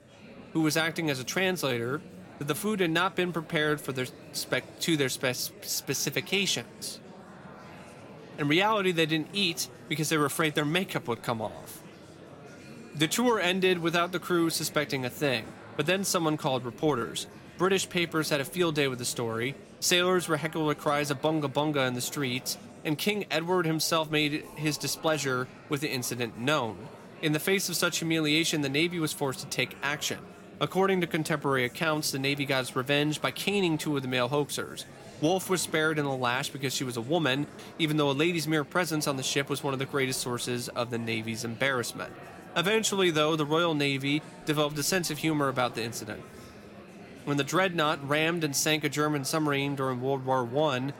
who was acting as a translator. That the food had not been prepared for their spec- to their spe- specifications, in reality they didn't eat because they were afraid their makeup would come off. The tour ended without the crew suspecting a thing. But then someone called reporters. British papers had a field day with the story. Sailors were heckled with cries of "bunga bunga" in the streets, and King Edward himself made his displeasure with the incident known. In the face of such humiliation, the navy was forced to take action. According to contemporary accounts, the Navy got its revenge by caning two of the male hoaxers. Wolf was spared in a lash because she was a woman, even though a lady's mere presence on the ship was one of the greatest sources of the Navy's embarrassment. Eventually, though, the Royal Navy developed a sense of humor about the incident. When the Dreadnought rammed and sank a German submarine during World War I,